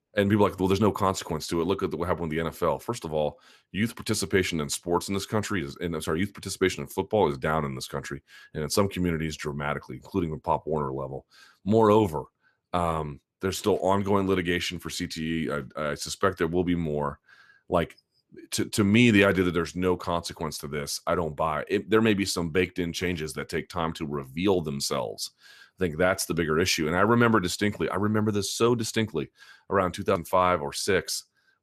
and people are like, well, there's no consequence to it. Look at what happened with the NFL. First of all, youth participation in sports in this country is, and I'm sorry, youth participation in football is down in this country, and in some communities dramatically, including the Pop Warner level. Moreover. Um, there's still ongoing litigation for CTE. I, I suspect there will be more like to, to me, the idea that there's no consequence to this. I don't buy it. There may be some baked in changes that take time to reveal themselves. I think that's the bigger issue. And I remember distinctly, I remember this so distinctly around 2005 or six,